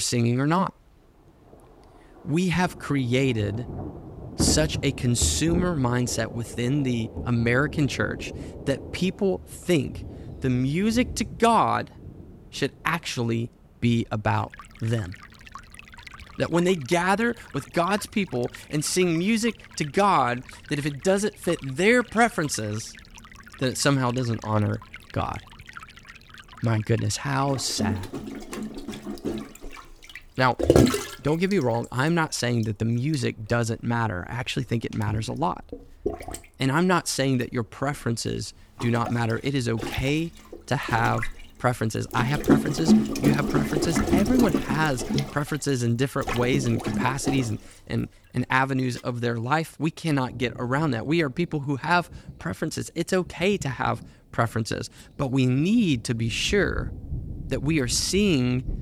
singing or not. We have created such a consumer mindset within the american church that people think the music to god should actually be about them that when they gather with god's people and sing music to god that if it doesn't fit their preferences that it somehow doesn't honor god my goodness how sad now don't get me wrong, I'm not saying that the music doesn't matter. I actually think it matters a lot. And I'm not saying that your preferences do not matter. It is okay to have preferences. I have preferences. You have preferences. Everyone has preferences in different ways and capacities and, and, and avenues of their life. We cannot get around that. We are people who have preferences. It's okay to have preferences, but we need to be sure that we are seeing